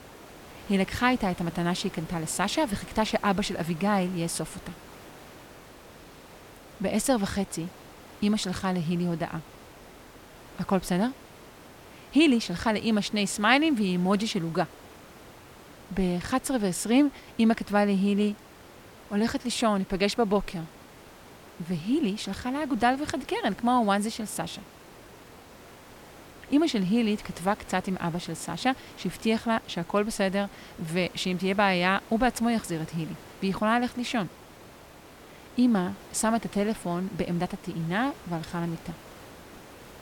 היא לקחה איתה את המתנה שהיא קנתה לסשה, וחיכתה שאבא של אביגיל יאסוף אותה. בעשר וחצי, אמא שלחה להילי הודעה. הכל בסדר? הילי שלחה לאימא שני סמיילים והיא אימוג'י של עוגה. ב-11 ו-20 אמא כתבה להילי, הולכת לישון, ניפגש בבוקר. והילי שלחה לאגודל וחדקרן, כמו הוואנזי של סאשה. אימא של הילי התכתבה קצת עם אבא של סאשה, שהבטיח לה שהכל בסדר, ושאם תהיה בעיה, הוא בעצמו יחזיר את הילי, והיא יכולה ללכת לישון. אימא שמה את הטלפון בעמדת הטעינה והלכה למיטה.